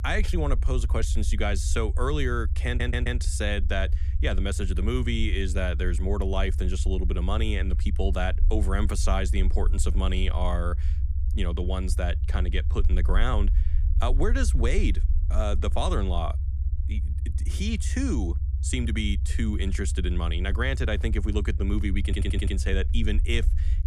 I actually want to pose a question to you guys. So earlier, Kent said that, yeah, the message of the movie is that there's more to life than just a little bit of money. And the people that overemphasize the importance of money are, you know, the ones that kind of get put in the ground. Uh, where does Wade, uh, the father in law, he, he too, Seem to be too interested in money. Now, granted, I think if we look at the movie, we can say that even if